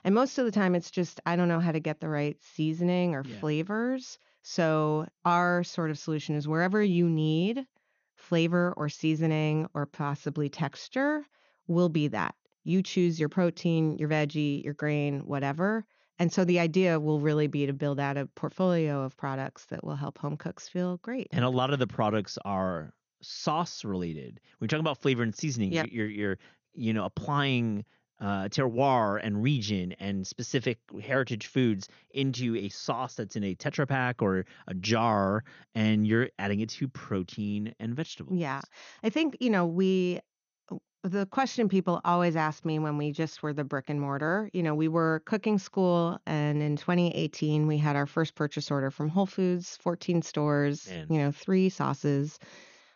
and most of the time it's just i don't know how to get the right seasoning or yeah. flavors so our sort of solution is wherever you need flavor or seasoning or possibly texture will be that you choose your protein, your veggie, your grain, whatever. And so the idea will really be to build out a portfolio of products that will help home cooks feel great. And a lot of the products are sauce-related. We're talking about flavor and seasoning. Yep. You're, you're, you're you know, applying uh, terroir and region and specific heritage foods into a sauce that's in a Tetra pack or a jar, and you're adding it to protein and vegetables. Yeah. I think, you know, we... The question people always ask me when we just were the brick and mortar, you know, we were cooking school, and in 2018 we had our first purchase order from Whole Foods, 14 stores, Man. you know, three sauces,